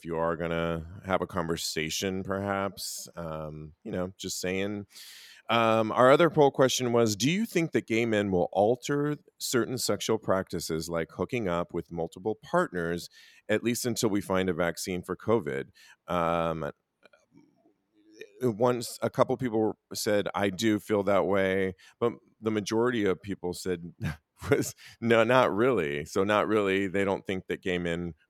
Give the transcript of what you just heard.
you are gonna have a conversation, perhaps. Um, you know, just saying. Um, our other poll question was: Do you think that gay men will alter certain sexual practices, like hooking up with multiple partners, at least until we find a vaccine for COVID? Um, once a couple people said, "I do feel that way," but the majority of people said. Was no, not really. So, not really. They don't think that gay men